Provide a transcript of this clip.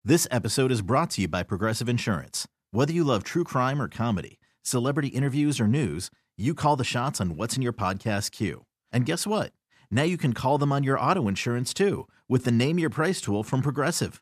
This episode is brought to you by Progressive Insurance. Whether you love true crime or comedy, celebrity interviews or news, you call the shots on What's in Your Podcast queue. And guess what? Now you can call them on your auto insurance too with the Name Your Price tool from Progressive.